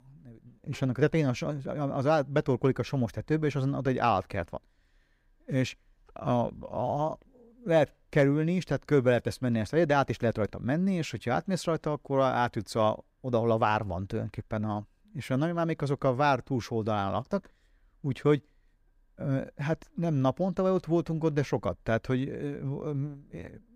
és annak a tetején az, állat a somos tetőbe, és azon ott egy állatkert van. És a, a lehet kerülni is, tehát körbe lehet ezt menni, ezt de át is lehet rajta menni, és hogyha átmész rajta, akkor átütsz oda, ahol a vár van tulajdonképpen. A, és a nagyon azok a vár túlsó laktak, úgyhogy Hát nem naponta, ott voltunk ott, de sokat. Tehát, hogy